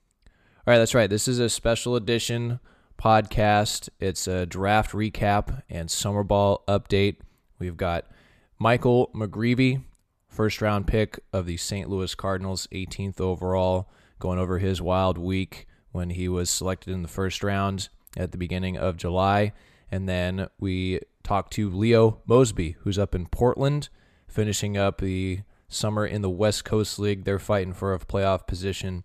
All right, that's right. This is a special edition podcast. It's a draft recap and summer ball update. We've got Michael McGreevy, first round pick of the St. Louis Cardinals, eighteenth overall, going over his wild week when he was selected in the first round at the beginning of July. And then we talked to Leo Mosby, who's up in Portland, finishing up the summer in the West Coast League. They're fighting for a playoff position,